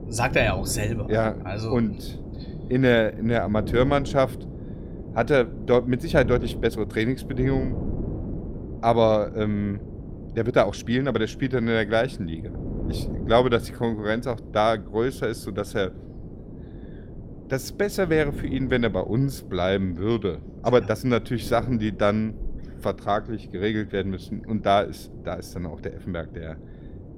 Sagt er ja auch selber. Ja, also. Und in der, in der Amateurmannschaft hat er dort mit Sicherheit deutlich bessere Trainingsbedingungen, aber. Ähm, der wird da auch spielen, aber der spielt dann in der gleichen Liga. Ich glaube, dass die Konkurrenz auch da größer ist, sodass er... Das besser wäre für ihn, wenn er bei uns bleiben würde. Aber ja. das sind natürlich Sachen, die dann vertraglich geregelt werden müssen. Und da ist, da ist dann auch der Effenberg, der,